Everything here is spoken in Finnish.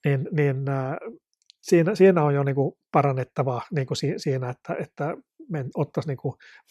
Niin, niin, äh, siinä. Siinä on jo niin kuin parannettavaa niin kuin si, siinä, että, että men ottas niin kuin,